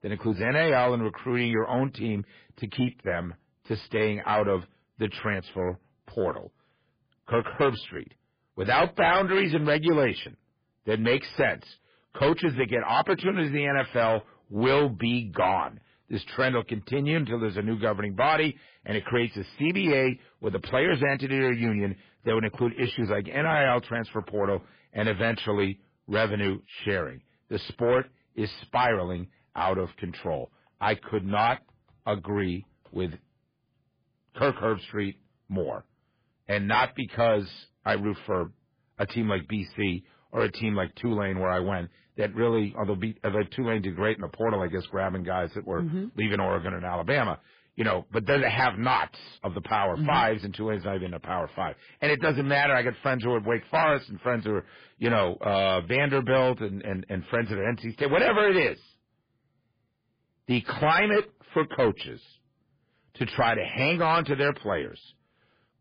that includes NAL and recruiting your own team to keep them to staying out of the transfer portal. Kirk Herbstreit, without boundaries and regulation, that makes sense. Coaches that get opportunities in the NFL – Will be gone. This trend will continue until there's a new governing body and it creates a CBA with a players' entity or union that would include issues like NIL transfer portal and eventually revenue sharing. The sport is spiraling out of control. I could not agree with Kirk Herb more. And not because I root for a team like BC or a team like Tulane where I went. That really, although the Tulane did great in the portal, I guess grabbing guys that were mm-hmm. leaving Oregon and Alabama, you know, but they're the have-nots of the Power mm-hmm. Fives, and Tulane's not even a Power Five, and it doesn't matter. I got friends who are Wake Forest and friends who are, you know, uh, Vanderbilt and, and and friends that are NC State, whatever it is. The climate for coaches to try to hang on to their players,